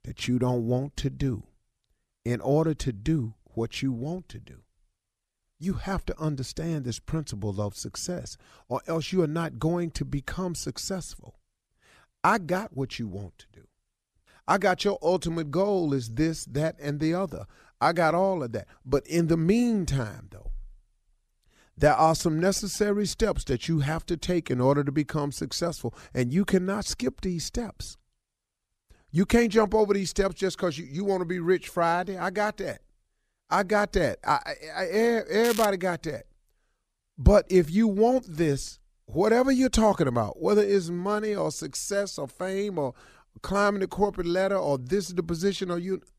that you don't want to do, in order to do what you want to do. You have to understand this principle of success, or else you are not going to become successful. I got what you want to do. I got your ultimate goal is this, that, and the other. I got all of that. But in the meantime, though, there are some necessary steps that you have to take in order to become successful. And you cannot skip these steps. You can't jump over these steps just because you, you want to be rich Friday. I got that. I got that. I, I, I, everybody got that. But if you want this, whatever you're talking about, whether it's money or success or fame or. Climbing the corporate ladder, or this is the position, or you,